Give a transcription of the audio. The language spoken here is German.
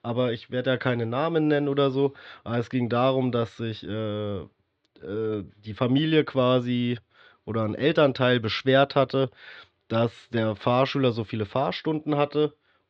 aber ich werde ja keine Namen nennen oder so. Aber es ging darum, dass sich äh, äh, die Familie quasi oder ein Elternteil beschwert hatte, dass der Fahrschüler so viele Fahrstunden hatte,